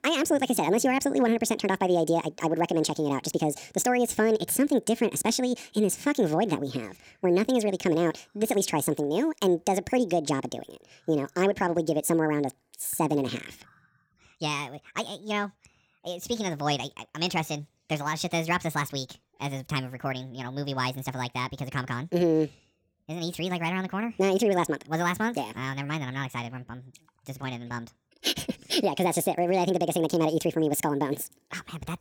I absolutely like. I said, unless you are absolutely one hundred percent turned off by the idea, I I would recommend checking it out just because the story is fun. It's something different, especially in this fucking void that we have, where nothing is really coming out. This at least tries something new and does a pretty good job of doing it. You know, I would probably give it somewhere around a seven and a half. Yeah, I, I you know speaking of the void I, I, i'm i interested there's a lot of shit that has dropped this last week as of time of recording you know movie wise and stuff like that because of comic-con mm-hmm. isn't e3 like right around the corner no e3 was last month was it last month yeah oh uh, never mind that i'm not excited i'm, I'm disappointed and bummed yeah because that's just it really i think the biggest thing that came out of e3 for me was skull and bones Oh man, but that